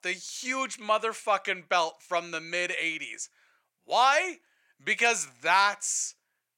the huge motherfucking belt from the mid 80s. Why? Because that's